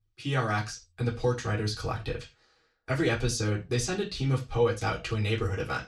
PRX, and the Porch Writers Collective. Every episode, they send a team of poets out to a neighborhood event.